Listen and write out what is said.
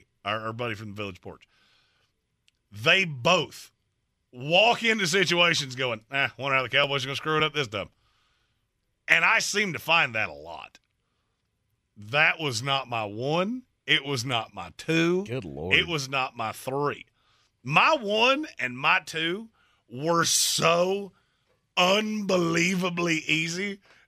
our, our buddy from the Village Porch, they both walk into situations going, I eh, wonder how the Cowboys are going to screw it up this time. And I seem to find that a lot. That was not my one. It was not my two. Good Lord. It was not my three. My one and my two were so unbelievably easy